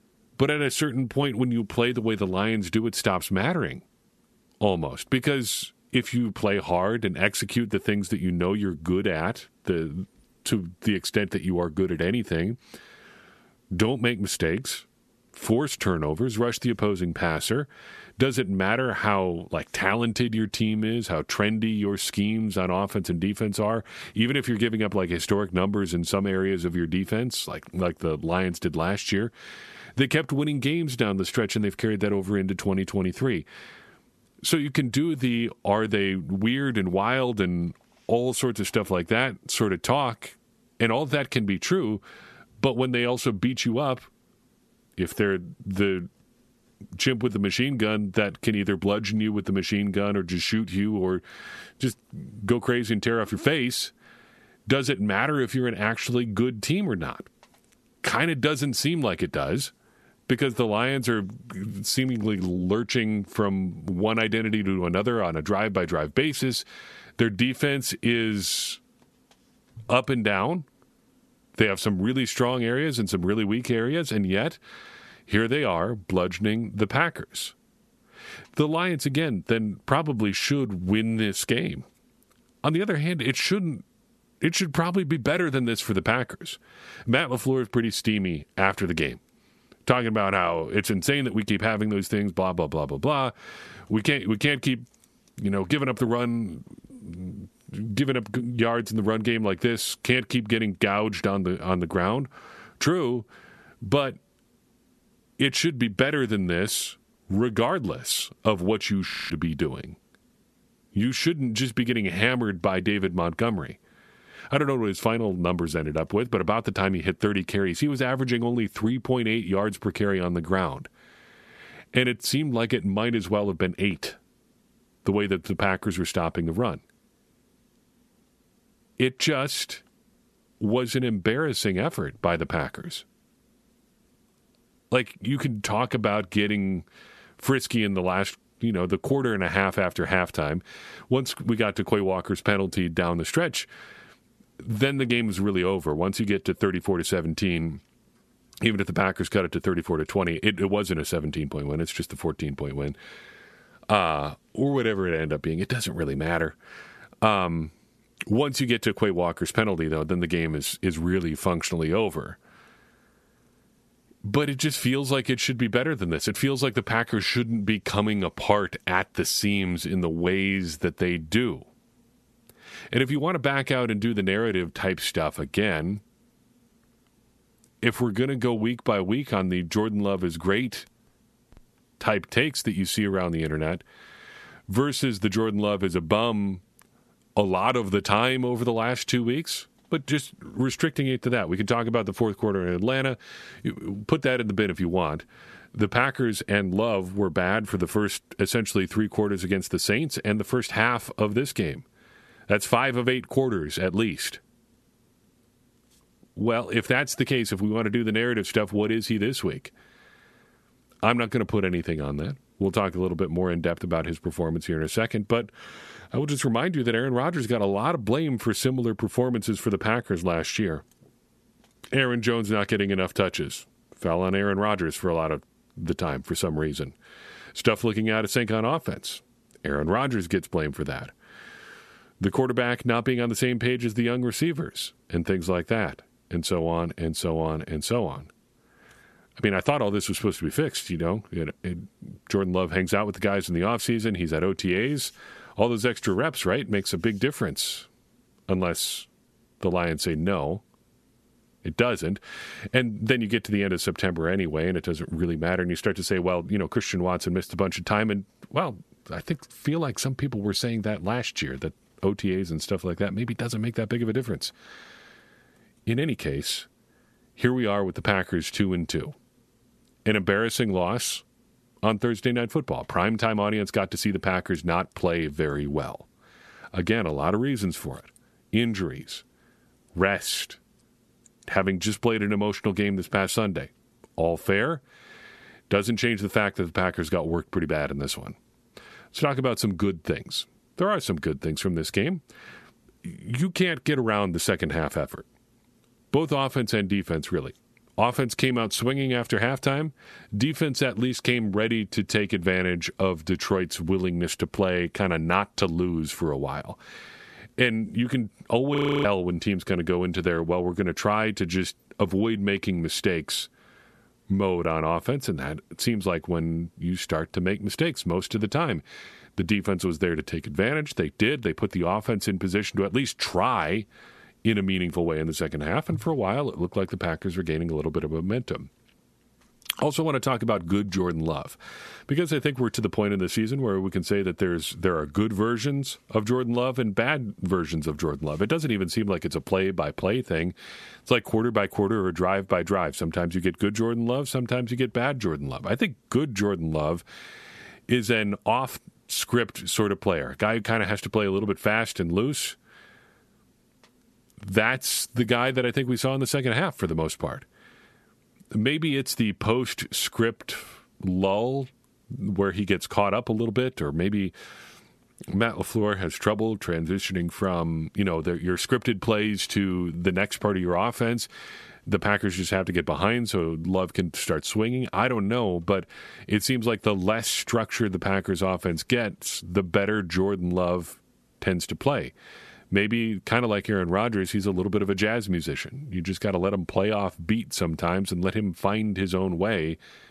But at a certain point, when you play the way the Lions do, it stops mattering. Almost. Because if you play hard and execute the things that you know you're good at the to the extent that you are good at anything don't make mistakes force turnovers rush the opposing passer does it matter how like talented your team is how trendy your schemes on offense and defense are even if you're giving up like historic numbers in some areas of your defense like like the lions did last year they kept winning games down the stretch and they've carried that over into 2023 so, you can do the are they weird and wild and all sorts of stuff like that sort of talk. And all of that can be true. But when they also beat you up, if they're the chimp with the machine gun that can either bludgeon you with the machine gun or just shoot you or just go crazy and tear off your face, does it matter if you're an actually good team or not? Kind of doesn't seem like it does. Because the Lions are seemingly lurching from one identity to another on a drive by drive basis. Their defense is up and down. They have some really strong areas and some really weak areas, and yet here they are bludgeoning the Packers. The Lions, again, then probably should win this game. On the other hand, it, shouldn't, it should probably be better than this for the Packers. Matt LaFleur is pretty steamy after the game talking about how it's insane that we keep having those things blah blah blah blah blah we can't we can't keep you know giving up the run giving up yards in the run game like this can't keep getting gouged on the on the ground true but it should be better than this regardless of what you should be doing you shouldn't just be getting hammered by David Montgomery I don't know what his final numbers ended up with, but about the time he hit 30 carries, he was averaging only 3.8 yards per carry on the ground. And it seemed like it might as well have been eight the way that the Packers were stopping the run. It just was an embarrassing effort by the Packers. Like, you could talk about getting frisky in the last, you know, the quarter and a half after halftime. Once we got to Coy Walker's penalty down the stretch. Then the game is really over. Once you get to thirty-four to seventeen, even if the Packers cut it to thirty-four to twenty, it, it wasn't a seventeen-point win. It's just a fourteen-point win, uh, or whatever it ended up being. It doesn't really matter. Um, once you get to Quay Walker's penalty, though, then the game is is really functionally over. But it just feels like it should be better than this. It feels like the Packers shouldn't be coming apart at the seams in the ways that they do. And if you want to back out and do the narrative type stuff again, if we're going to go week by week on the Jordan Love is great type takes that you see around the internet versus the Jordan Love is a bum a lot of the time over the last 2 weeks, but just restricting it to that. We could talk about the fourth quarter in Atlanta. Put that in the bin if you want. The Packers and Love were bad for the first essentially 3 quarters against the Saints and the first half of this game. That's five of eight quarters at least. Well, if that's the case, if we want to do the narrative stuff, what is he this week? I'm not going to put anything on that. We'll talk a little bit more in depth about his performance here in a second. But I will just remind you that Aaron Rodgers got a lot of blame for similar performances for the Packers last year. Aaron Jones not getting enough touches. Fell on Aaron Rodgers for a lot of the time for some reason. Stuff looking out of sync on offense. Aaron Rodgers gets blamed for that. The quarterback not being on the same page as the young receivers and things like that, and so on, and so on, and so on. I mean, I thought all this was supposed to be fixed, you know. Jordan Love hangs out with the guys in the offseason. He's at OTAs. All those extra reps, right, makes a big difference, unless the Lions say no. It doesn't. And then you get to the end of September anyway, and it doesn't really matter. And you start to say, well, you know, Christian Watson missed a bunch of time. And, well, I think feel like some people were saying that last year, that. OTAs and stuff like that, maybe it doesn't make that big of a difference. In any case, here we are with the Packers two and two. An embarrassing loss on Thursday night football. Primetime audience got to see the Packers not play very well. Again, a lot of reasons for it. Injuries. Rest. Having just played an emotional game this past Sunday, all fair, doesn't change the fact that the Packers got worked pretty bad in this one. Let's talk about some good things. There are some good things from this game. You can't get around the second half effort, both offense and defense, really. Offense came out swinging after halftime. Defense at least came ready to take advantage of Detroit's willingness to play, kind of not to lose for a while. And you can always tell when teams kind of go into their, well, we're going to try to just avoid making mistakes mode on offense. And that it seems like when you start to make mistakes most of the time. The defense was there to take advantage. They did. They put the offense in position to at least try, in a meaningful way, in the second half. And for a while, it looked like the Packers were gaining a little bit of momentum. Also, want to talk about good Jordan Love, because I think we're to the point in the season where we can say that there's there are good versions of Jordan Love and bad versions of Jordan Love. It doesn't even seem like it's a play-by-play thing. It's like quarter-by-quarter or drive-by-drive. Sometimes you get good Jordan Love. Sometimes you get bad Jordan Love. I think good Jordan Love, is an off. Script sort of player, a guy who kind of has to play a little bit fast and loose. That's the guy that I think we saw in the second half, for the most part. Maybe it's the post-script lull where he gets caught up a little bit, or maybe Matt Lafleur has trouble transitioning from you know the, your scripted plays to the next part of your offense. The Packers just have to get behind so Love can start swinging. I don't know, but it seems like the less structured the Packers offense gets, the better Jordan Love tends to play. Maybe, kind of like Aaron Rodgers, he's a little bit of a jazz musician. You just got to let him play off beat sometimes and let him find his own way